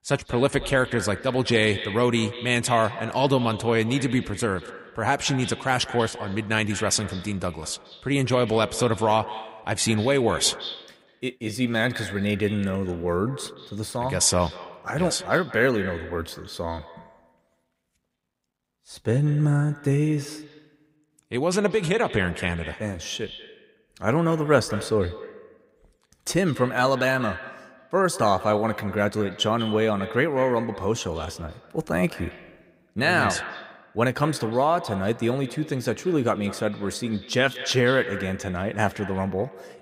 Such prolific characters like Double J, The Roadie, Mantar, and Aldo Montoya need to be preserved. Perhaps she needs a crash course on mid nineties wrestling from Dean Douglas. Pretty enjoyable episode of Raw. I've seen way worse. Is he mad because Renee didn't know the words to the song? I guess so. I yes. don't. I barely know the words to the song. Spend my days. It wasn't a big hit up here in Canada, man. Shit. I don't know the rest. I'm sorry. Tim from Alabama. First off, I want to congratulate John and Way on a great Royal Rumble post show last night. Well, thank you. Now, when it comes to Raw tonight, the only two things that truly got me excited were seeing Jeff Jarrett again tonight after the Rumble,